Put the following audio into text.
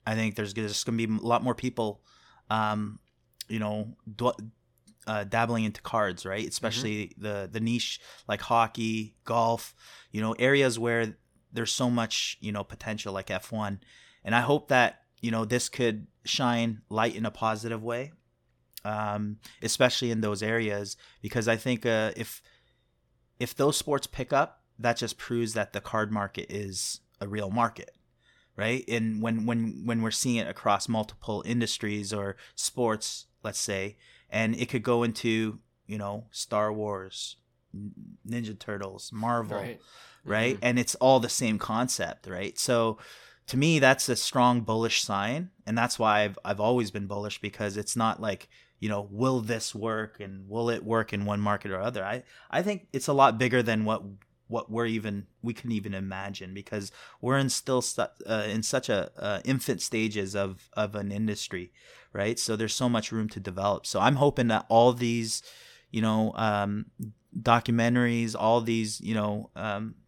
I think there's, there's going to be a lot more people, um, you know. Do- uh, dabbling into cards right especially mm-hmm. the the niche like hockey golf you know areas where there's so much you know potential like F1 and i hope that you know this could shine light in a positive way um especially in those areas because i think uh if if those sports pick up that just proves that the card market is a real market right and when when when we're seeing it across multiple industries or sports let's say and it could go into, you know, Star Wars, Ninja Turtles, Marvel, right? right? Mm-hmm. And it's all the same concept, right? So to me, that's a strong bullish sign. And that's why I've, I've always been bullish because it's not like, you know, will this work and will it work in one market or other? I, I think it's a lot bigger than what what we're even we couldn't even imagine because we're in still uh, in such a uh, infant stages of, of an industry right so there's so much room to develop so i'm hoping that all these you know um, documentaries all these you know um,